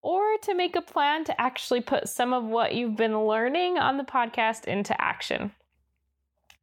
or to make a plan to actually put some of what you've been learning on the podcast into action